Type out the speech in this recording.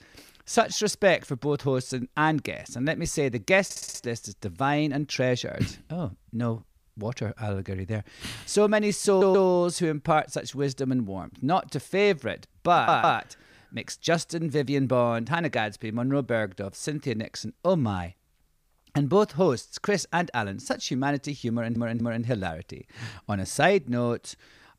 Such respect for both hosts and guests. And let me say, the guest list is divine and treasured. Oh, no water allegory there. So many souls who impart such wisdom and warmth. Not to favorite, but Mixed Justin, Vivian Bond, Hannah Gadsby, Monroe Bergdorf, Cynthia Nixon, oh my. And both hosts, Chris and Alan, such humanity, humor, and hilarity. Mm. On a side note,